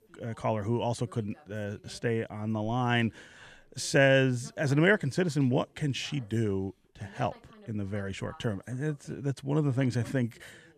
a caller who also couldn't uh, stay on the line, says, as an American citizen, what can she do to help in the very short term? And that's, that's one of the things I think